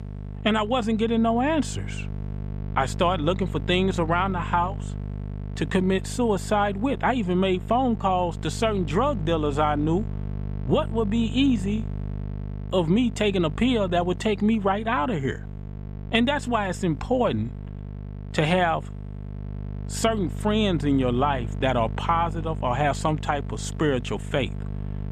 and I wasn't getting no answers. I started looking for things around the house to commit suicide with. I even made phone calls to certain drug dealers I knew, what would be easy of me taking a pill that would take me right out of here. And that's why it's important to have certain friends in your life that are positive or have some type of spiritual faith